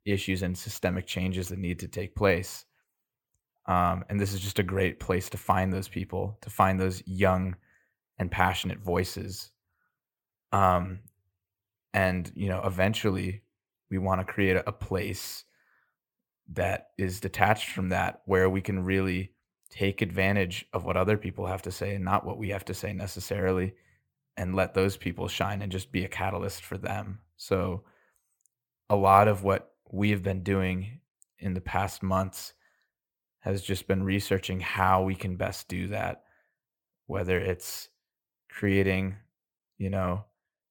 issues and systemic changes that need to take place. Um, and this is just a great place to find those people, to find those young and passionate voices. Um, and, you know, eventually we want to create a, a place that is detached from that, where we can really take advantage of what other people have to say and not what we have to say necessarily and let those people shine and just be a catalyst for them. So a lot of what we have been doing in the past months has just been researching how we can best do that, whether it's creating, you know,